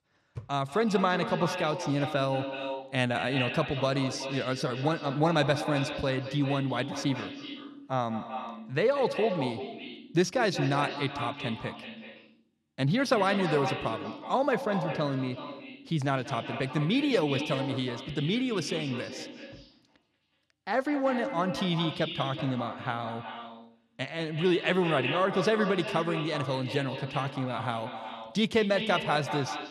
uh, friends of mine a couple scouts in the nfl and uh, you know a couple buddies you know, sorry one, um, one of my best friends played d-1 wide receiver um, they all told me this guy's not a top 10 pick. And here's how I knew there was a problem. All my friends were telling me he's not a top 10 pick. The media was telling me he is, but the media was saying this. Everyone on TV kept talking about how, and really everyone writing articles, everybody covering the NFL in general kept talking about how DK Metcalf has this